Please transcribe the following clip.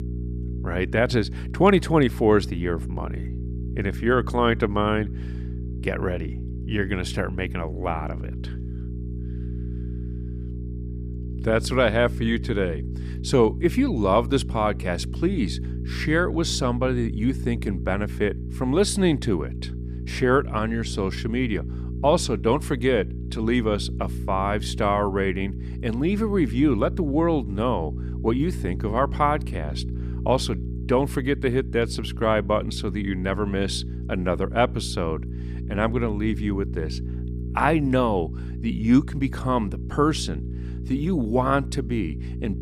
right. that's as 2024 is the year of money. and if you're a client of mine, get ready. you're going to start making a lot of it. that's what i have for you today. so if you love this podcast, please share it with somebody that you think can benefit from listening to it. Share it on your social media. Also, don't forget to leave us a five star rating and leave a review. Let the world know what you think of our podcast. Also, don't forget to hit that subscribe button so that you never miss another episode. And I'm going to leave you with this I know that you can become the person that you want to be and